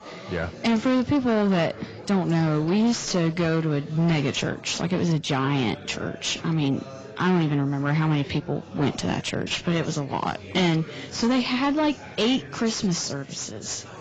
yeah and for the people that don't know we used to go to a mega church like it was a giant church i mean I don't even remember how many people went to that church, but it was a lot. And so they had like 8 Christmas services.